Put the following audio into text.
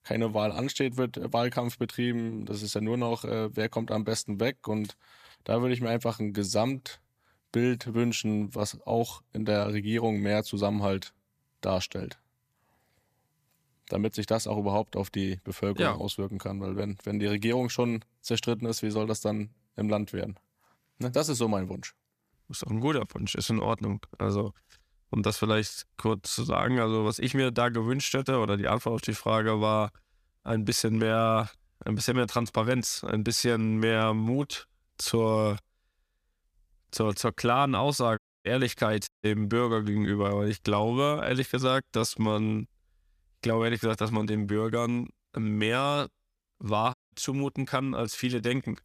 keine Wahl ansteht, wird Wahlkampf betrieben. Das ist ja nur noch, wer kommt am besten weg. Und da würde ich mir einfach ein Gesamtbild wünschen, was auch in der Regierung mehr Zusammenhalt darstellt damit sich das auch überhaupt auf die Bevölkerung ja. auswirken kann. Weil wenn, wenn die Regierung schon zerstritten ist, wie soll das dann im Land werden? Das ist so mein Wunsch. ist auch ein guter Wunsch, ist in Ordnung. Also um das vielleicht kurz zu sagen, also was ich mir da gewünscht hätte, oder die Antwort auf die Frage war, ein bisschen mehr, ein bisschen mehr Transparenz, ein bisschen mehr Mut zur, zur, zur klaren Aussage, Ehrlichkeit dem Bürger gegenüber. Weil ich glaube, ehrlich gesagt, dass man... Ich glaube ehrlich gesagt, dass man den Bürgern mehr Wahrheit zumuten kann, als viele denken,